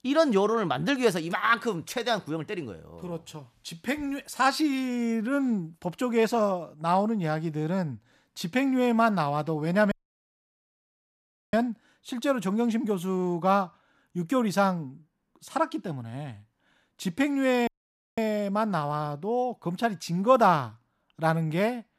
이런 여론을 만들기 위해서 이만큼 최대한 구형을 때린 거예요. 그렇죠. 집행 사실은 법조계에서 나오는 이야기들은 집행유예만 나와도 왜냐하면 실제로 정경심 교수가 6 개월 이상 살았기 때문에. 집행유예만 나와도 검찰이 진 거다라는 게